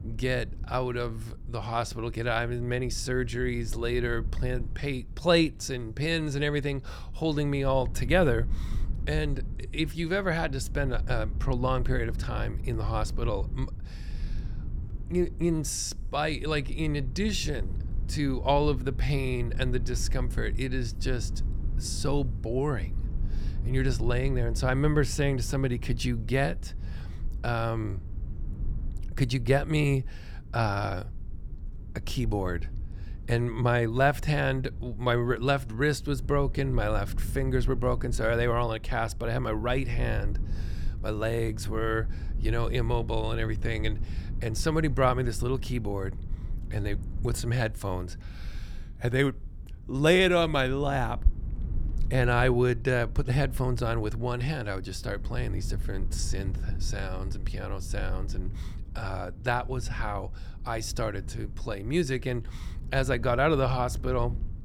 get out of the hospital get out of many surgeries later plan, pay, plates and pins and everything holding me all together and if you've ever had to spend a prolonged period of time in the hospital in spite like in addition to all of the pain and the discomfort it is just so boring and you're just laying there and so i remember saying to somebody could you get um could you get me uh a keyboard and my left hand, my left wrist was broken. My left fingers were broken. So they were all in a cast. But I had my right hand. My legs were, you know, immobile and everything. And and somebody brought me this little keyboard, and they with some headphones, and they would lay it on my lap, and I would uh, put the headphones on with one hand. I would just start playing these different synth sounds and piano sounds, and uh, that was how I started to play music and as i got out of the hospital